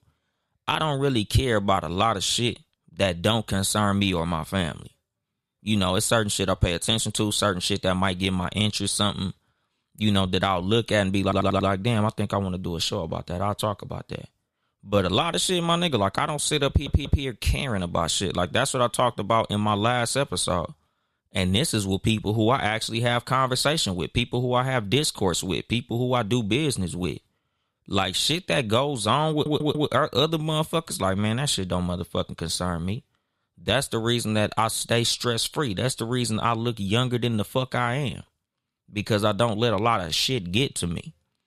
I don't really care about a lot of shit that don't concern me or my family. You know, it's certain shit I pay attention to, certain shit that might get my interest, something, you know, that I'll look at and be like, damn, I think I want to do a show about that. I'll talk about that. But a lot of shit, my nigga, like I don't sit up here caring about shit. Like that's what I talked about in my last episode. And this is with people who I actually have conversation with, people who I have discourse with, people who I do business with. Like shit that goes on with other motherfuckers, like man, that shit don't motherfucking concern me. That's the reason that I stay stress free. That's the reason I look younger than the fuck I am because I don't let a lot of shit get to me.